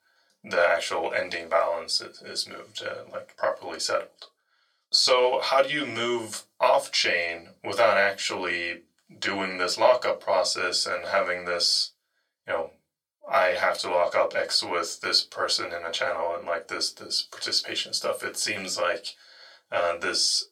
the actual ending balance is, is moved uh, like properly settled. So, how do you move off chain without actually? doing this lockup process and having this you know i have to lock up x with this person in a channel and like this this participation stuff it seems like uh, this